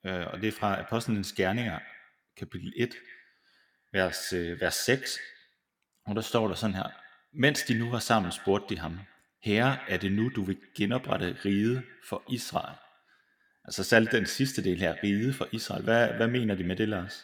øh, og det er fra Apostlenes gerninger, kapitel 1 vers 6, og der står der sådan her, mens de nu har sammen spurgt de ham, her er det nu, du vil genoprette rige for Israel. Altså særligt den sidste del her, rige for Israel, hvad, hvad mener de med det, Lars?